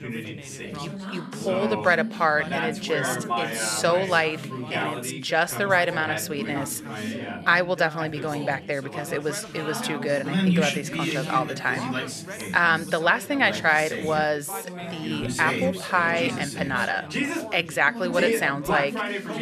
you you pull the bread apart and it just it's so light and it's just the right amount of sweetness. I will definitely be going back there because it was it was too good. And I think about these conchas all the time. Um, the last thing I tried was the apple pie empanada, exactly what it sounds like.